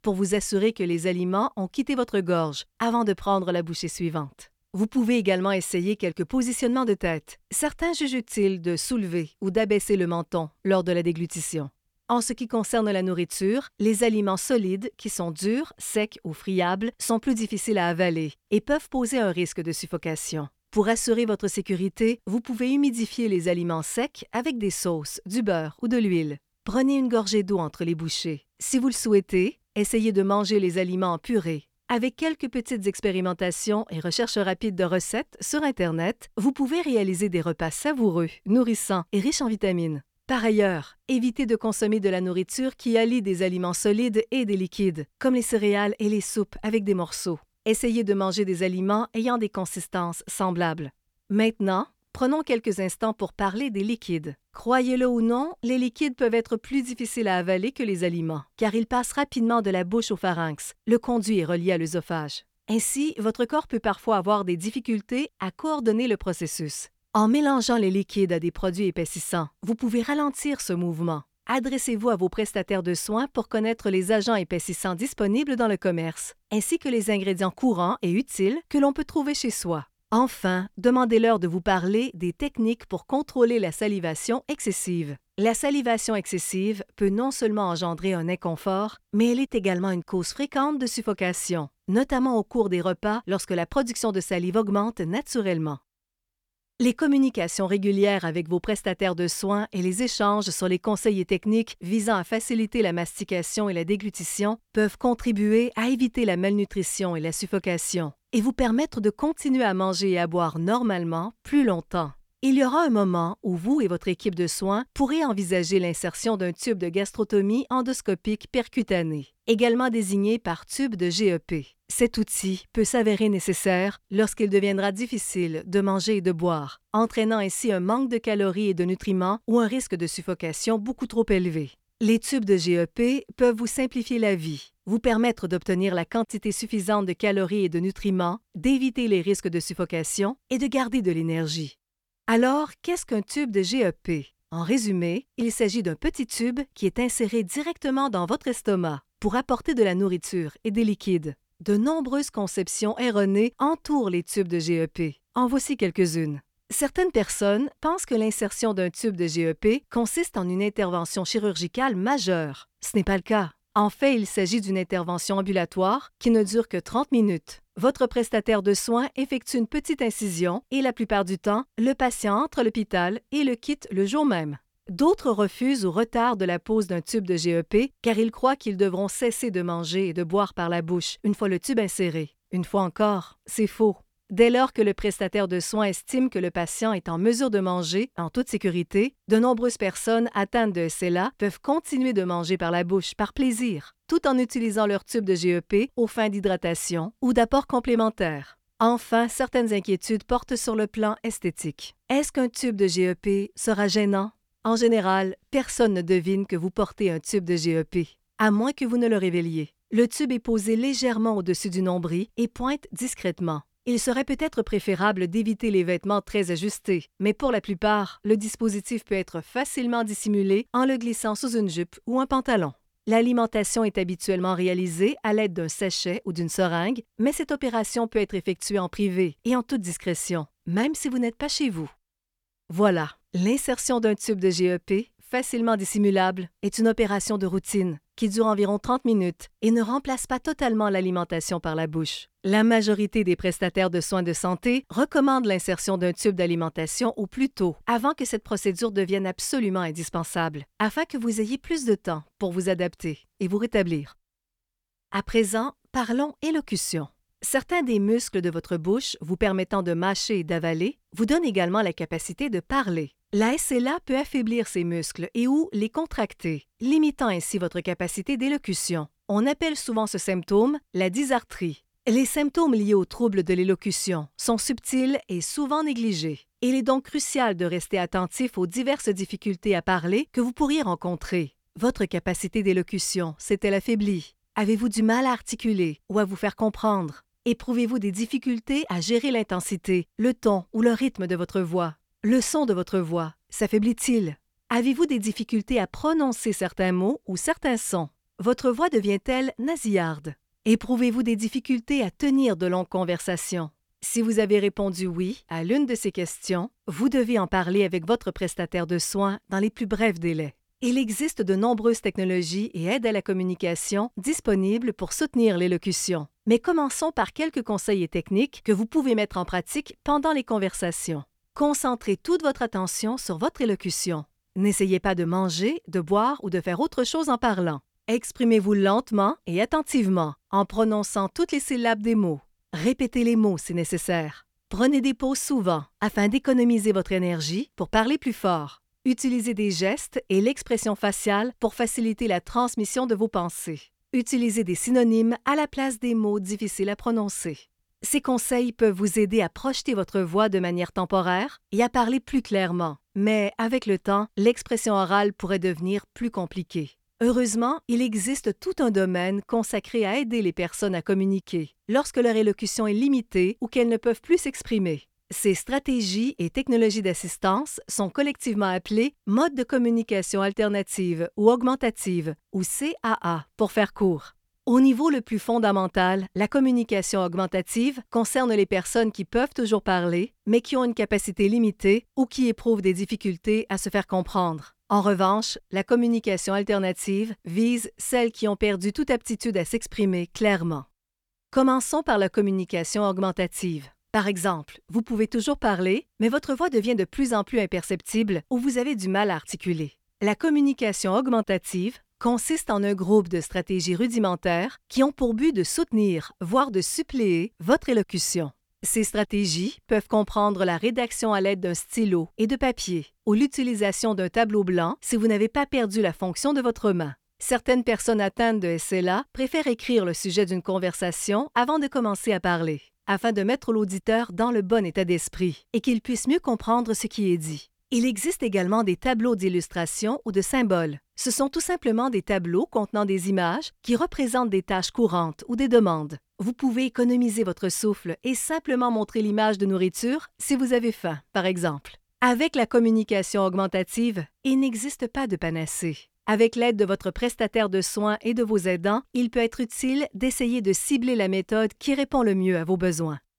pour vous assurer que les aliments ont quitté votre gorge avant de prendre la bouchée suivante. Vous pouvez également essayer quelques positionnements de tête. Certains jugent utile de soulever ou d'abaisser le menton lors de la déglutition. En ce qui concerne la nourriture, les aliments solides, qui sont durs, secs ou friables, sont plus difficiles à avaler et peuvent poser un risque de suffocation. Pour assurer votre sécurité, vous pouvez humidifier les aliments secs avec des sauces, du beurre ou de l'huile. Prenez une gorgée d'eau entre les bouchées. Si vous le souhaitez, essayez de manger les aliments en purée. Avec quelques petites expérimentations et recherches rapides de recettes sur internet, vous pouvez réaliser des repas savoureux, nourrissants et riches en vitamines. Par ailleurs, évitez de consommer de la nourriture qui allie des aliments solides et des liquides, comme les céréales et les soupes avec des morceaux. Essayez de manger des aliments ayant des consistances semblables. Maintenant, prenons quelques instants pour parler des liquides. Croyez-le ou non, les liquides peuvent être plus difficiles à avaler que les aliments, car ils passent rapidement de la bouche au pharynx le conduit est relié à l'œsophage. Ainsi, votre corps peut parfois avoir des difficultés à coordonner le processus. En mélangeant les liquides à des produits épaississants, vous pouvez ralentir ce mouvement. Adressez-vous à vos prestataires de soins pour connaître les agents épaississants disponibles dans le commerce, ainsi que les ingrédients courants et utiles que l'on peut trouver chez soi. Enfin, demandez-leur de vous parler des techniques pour contrôler la salivation excessive. La salivation excessive peut non seulement engendrer un inconfort, mais elle est également une cause fréquente de suffocation, notamment au cours des repas lorsque la production de salive augmente naturellement. Les communications régulières avec vos prestataires de soins et les échanges sur les conseils et techniques visant à faciliter la mastication et la déglutition peuvent contribuer à éviter la malnutrition et la suffocation et vous permettre de continuer à manger et à boire normalement plus longtemps il y aura un moment où vous et votre équipe de soins pourrez envisager l'insertion d'un tube de gastrotomie endoscopique percutanée également désigné par tube de gep cet outil peut s'avérer nécessaire lorsqu'il deviendra difficile de manger et de boire entraînant ainsi un manque de calories et de nutriments ou un risque de suffocation beaucoup trop élevé les tubes de gep peuvent vous simplifier la vie vous permettre d'obtenir la quantité suffisante de calories et de nutriments d'éviter les risques de suffocation et de garder de l'énergie alors, qu'est-ce qu'un tube de GEP En résumé, il s'agit d'un petit tube qui est inséré directement dans votre estomac pour apporter de la nourriture et des liquides. De nombreuses conceptions erronées entourent les tubes de GEP. En voici quelques-unes. Certaines personnes pensent que l'insertion d'un tube de GEP consiste en une intervention chirurgicale majeure. Ce n'est pas le cas. En fait, il s'agit d'une intervention ambulatoire qui ne dure que 30 minutes. Votre prestataire de soins effectue une petite incision et, la plupart du temps, le patient entre à l'hôpital et le quitte le jour même. D'autres refusent ou retardent la pose d'un tube de GEP car ils croient qu'ils devront cesser de manger et de boire par la bouche une fois le tube inséré. Une fois encore, c'est faux. Dès lors que le prestataire de soins estime que le patient est en mesure de manger en toute sécurité, de nombreuses personnes atteintes de cela peuvent continuer de manger par la bouche par plaisir, tout en utilisant leur tube de GEP aux fins d'hydratation ou d'apport complémentaire. Enfin, certaines inquiétudes portent sur le plan esthétique. Est-ce qu'un tube de GEP sera gênant En général, personne ne devine que vous portez un tube de GEP, à moins que vous ne le révéliez. Le tube est posé légèrement au-dessus du nombril et pointe discrètement. Il serait peut-être préférable d'éviter les vêtements très ajustés, mais pour la plupart, le dispositif peut être facilement dissimulé en le glissant sous une jupe ou un pantalon. L'alimentation est habituellement réalisée à l'aide d'un sachet ou d'une seringue, mais cette opération peut être effectuée en privé et en toute discrétion, même si vous n'êtes pas chez vous. Voilà. L'insertion d'un tube de GEP, facilement dissimulable, est une opération de routine. Qui dure environ 30 minutes et ne remplace pas totalement l'alimentation par la bouche. La majorité des prestataires de soins de santé recommandent l'insertion d'un tube d'alimentation au plus tôt, avant que cette procédure devienne absolument indispensable, afin que vous ayez plus de temps pour vous adapter et vous rétablir. À présent, parlons élocution. Certains des muscles de votre bouche, vous permettant de mâcher et d'avaler, vous donnent également la capacité de parler. La SLA peut affaiblir ces muscles et/ou les contracter, limitant ainsi votre capacité d'élocution. On appelle souvent ce symptôme la dysarthrie. Les symptômes liés aux troubles de l'élocution sont subtils et souvent négligés. Il est donc crucial de rester attentif aux diverses difficultés à parler que vous pourriez rencontrer. Votre capacité d'élocution s'est-elle affaiblie Avez-vous du mal à articuler ou à vous faire comprendre Éprouvez-vous des difficultés à gérer l'intensité, le ton ou le rythme de votre voix le son de votre voix s'affaiblit-il Avez-vous des difficultés à prononcer certains mots ou certains sons Votre voix devient-elle nasillarde Éprouvez-vous des difficultés à tenir de longues conversations Si vous avez répondu oui à l'une de ces questions, vous devez en parler avec votre prestataire de soins dans les plus brefs délais. Il existe de nombreuses technologies et aides à la communication disponibles pour soutenir l'élocution, mais commençons par quelques conseils et techniques que vous pouvez mettre en pratique pendant les conversations. Concentrez toute votre attention sur votre élocution. N'essayez pas de manger, de boire ou de faire autre chose en parlant. Exprimez-vous lentement et attentivement en prononçant toutes les syllabes des mots. Répétez les mots si nécessaire. Prenez des pauses souvent afin d'économiser votre énergie pour parler plus fort. Utilisez des gestes et l'expression faciale pour faciliter la transmission de vos pensées. Utilisez des synonymes à la place des mots difficiles à prononcer. Ces conseils peuvent vous aider à projeter votre voix de manière temporaire et à parler plus clairement, mais avec le temps, l'expression orale pourrait devenir plus compliquée. Heureusement, il existe tout un domaine consacré à aider les personnes à communiquer lorsque leur élocution est limitée ou qu'elles ne peuvent plus s'exprimer. Ces stratégies et technologies d'assistance sont collectivement appelées modes de communication alternatives ou augmentatives, ou CAA pour faire court. Au niveau le plus fondamental, la communication augmentative concerne les personnes qui peuvent toujours parler, mais qui ont une capacité limitée ou qui éprouvent des difficultés à se faire comprendre. En revanche, la communication alternative vise celles qui ont perdu toute aptitude à s'exprimer clairement. Commençons par la communication augmentative. Par exemple, vous pouvez toujours parler, mais votre voix devient de plus en plus imperceptible ou vous avez du mal à articuler. La communication augmentative consiste en un groupe de stratégies rudimentaires qui ont pour but de soutenir, voire de suppléer, votre élocution. Ces stratégies peuvent comprendre la rédaction à l'aide d'un stylo et de papier, ou l'utilisation d'un tableau blanc si vous n'avez pas perdu la fonction de votre main. Certaines personnes atteintes de SLA préfèrent écrire le sujet d'une conversation avant de commencer à parler, afin de mettre l'auditeur dans le bon état d'esprit, et qu'il puisse mieux comprendre ce qui est dit. Il existe également des tableaux d'illustration ou de symboles. Ce sont tout simplement des tableaux contenant des images qui représentent des tâches courantes ou des demandes. Vous pouvez économiser votre souffle et simplement montrer l'image de nourriture si vous avez faim, par exemple. Avec la communication augmentative, il n'existe pas de panacée. Avec l'aide de votre prestataire de soins et de vos aidants, il peut être utile d'essayer de cibler la méthode qui répond le mieux à vos besoins.